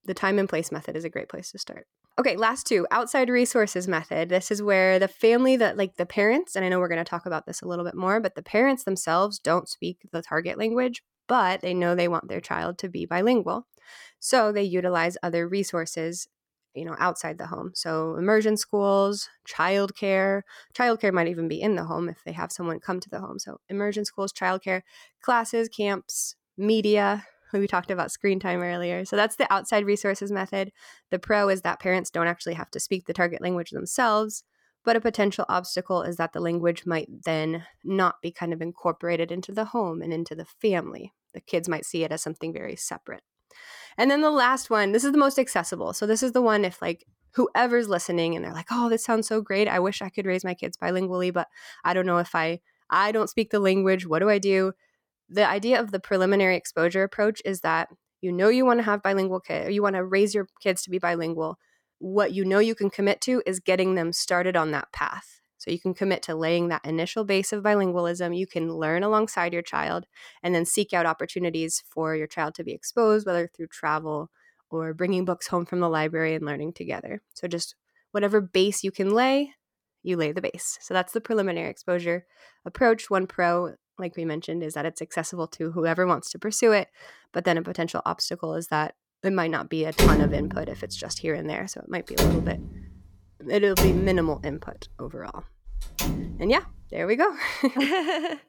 The time and place method is a great place to start. Okay, last two, outside resources method. This is where the family that like the parents, and I know we're going to talk about this a little bit more, but the parents themselves don't speak the target language, but they know they want their child to be bilingual. So they utilize other resources, you know, outside the home. So immersion schools, childcare, childcare might even be in the home if they have someone come to the home. So immersion schools, childcare, classes, camps, media, we talked about screen time earlier. So that's the outside resources method. The pro is that parents don't actually have to speak the target language themselves, but a potential obstacle is that the language might then not be kind of incorporated into the home and into the family. The kids might see it as something very separate. And then the last one, this is the most accessible. So this is the one if like whoever's listening and they're like, "Oh, this sounds so great. I wish I could raise my kids bilingually, but I don't know if I I don't speak the language. What do I do?" The idea of the preliminary exposure approach is that you know you want to have bilingual kids, you want to raise your kids to be bilingual, what you know you can commit to is getting them started on that path. So you can commit to laying that initial base of bilingualism, you can learn alongside your child and then seek out opportunities for your child to be exposed whether through travel or bringing books home from the library and learning together. So just whatever base you can lay, you lay the base. So that's the preliminary exposure approach, one pro like we mentioned is that it's accessible to whoever wants to pursue it but then a potential obstacle is that it might not be a ton of input if it's just here and there so it might be a little bit it'll be minimal input overall. And yeah, there we go.